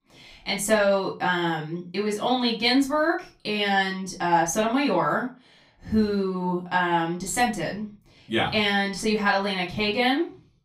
and so um, it was only Ginsburg and uh, Sotomayor who um, dissented. Yeah, and so you had Elena Kagan,